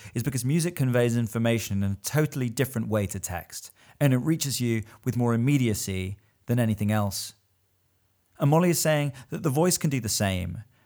is because music conveys information in a totally different way to text, and it reaches you with more immediacy than anything else. And Molly is saying that the voice can do the same,